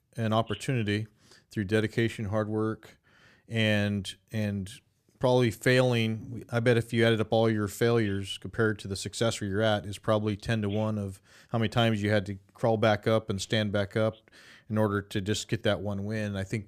an opportunity through dedication, hard work, and and probably failing I bet if you added up all your failures compared to the success where you're at is probably 10 to one of how many times you had to crawl back up and stand back up in order to just get that one win and I think